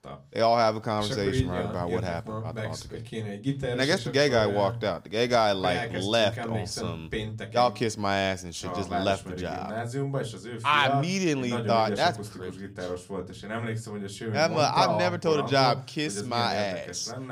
they all have a conversation right about what happened about the altercation, right? And I guess the gay guy walked out. The gay guy, like, left on some, y'all kiss my ass and shit, just left the job. I immediately thought, that's privilege. I'm a, I've never told a job, kiss my ass.